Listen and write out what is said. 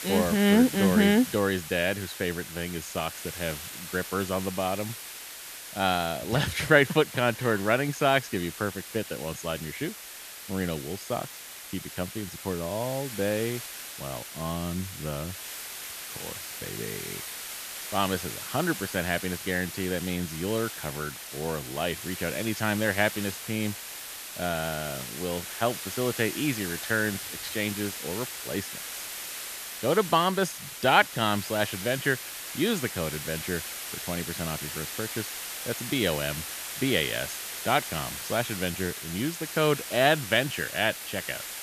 Or mm-hmm, for mm-hmm. Dory's, Dory's dad, whose favorite thing is socks that have grippers on the bottom. Uh, left, right foot contoured running socks give you a perfect fit that won't slide in your shoe. Merino wool socks keep you comfy and supported all day while on the course baby bombus is a 100% happiness guarantee that means you're covered for life reach out anytime their happiness team uh, will help facilitate easy returns exchanges or replacements go to bombus.com slash adventure use the code adventure for 20% off your first purchase that's dot com slash adventure and use the code adventure at checkout